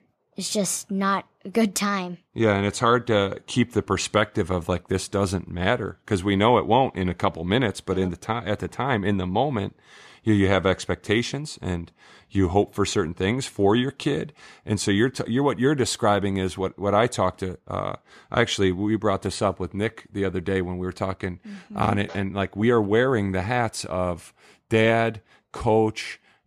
it's just not a good time yeah and it's hard to keep the perspective of like this doesn't matter because we know it won't in a couple minutes but right. in the time to- at the time in the moment you have expectations, and you hope for certain things for your kid. And so, you're t- you're what you're describing is what, what I talked to. Uh, actually, we brought this up with Nick the other day when we were talking mm-hmm. on it. And like, we are wearing the hats of dad, coach,